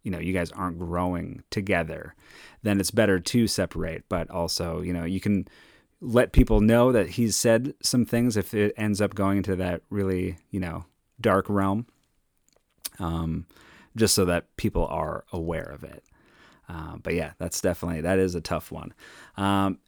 you know, you guys aren't growing together. Then it's better to separate. But also, you know, you can let people know that he's said some things. If it ends up going into that really, you know, dark realm, um, just so that people are aware of it. Uh, but yeah, that's definitely that is a tough one. Um,